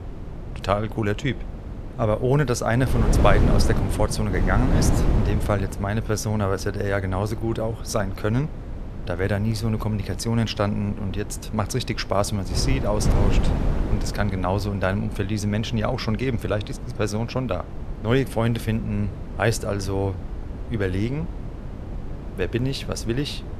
total cooler Typ. Aber ohne, dass einer von uns beiden aus der Komfortzone gegangen ist, in dem Fall jetzt meine Person, aber es hätte er ja genauso gut auch sein können, da wäre da nie so eine Kommunikation entstanden und jetzt macht's richtig Spaß, wenn man sich sieht, austauscht und es kann genauso in deinem Umfeld diese Menschen ja auch schon geben. Vielleicht ist die Person schon da. Neue Freunde finden heißt also überlegen. Wer bin ich, was will ich